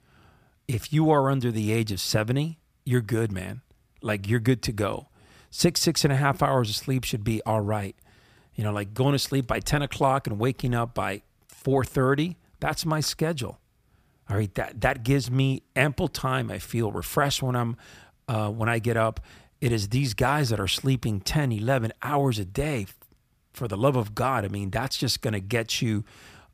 if you are under the age of 70 you're good man like you're good to go six six and a half hours of sleep should be all right you know like going to sleep by ten o'clock and waking up by four thirty that's my schedule all right, that, that gives me ample time. I feel refreshed when I am uh, when I get up. It is these guys that are sleeping 10, 11 hours a day. For the love of God, I mean, that's just going to get you